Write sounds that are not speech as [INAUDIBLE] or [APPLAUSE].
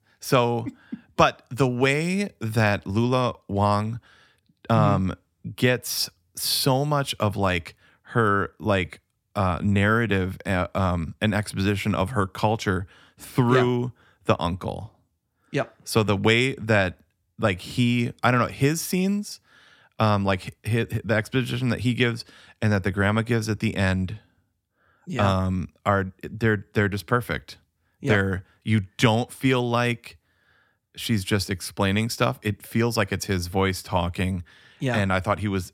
so [LAUGHS] but the way that lula Wong um, mm-hmm. gets so much of like her like uh, narrative uh, um, and exposition of her culture through yeah. the uncle. Yeah. So the way that like he, I don't know, his scenes um, like his, his, the exposition that he gives and that the grandma gives at the end yeah. um are they're they're just perfect. Yeah. They're you don't feel like she's just explaining stuff it feels like it's his voice talking yeah and i thought he was